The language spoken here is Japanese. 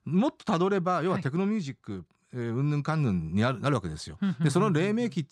もっとたどれば要はテクノミュージック、う、はいえー、んぬんになる,なるわけですよ。で、その黎明期っ